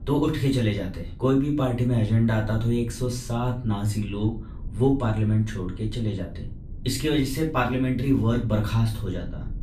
तो उठ के चले जाते कोई भी पार्टी में एजेंडा आता तो एक सौ सात नाजी लोग वो पार्लियामेंट छोड़ के चले जाते इसकी वजह से पार्लियामेंट्री वर्क बर्खास्त हो जाता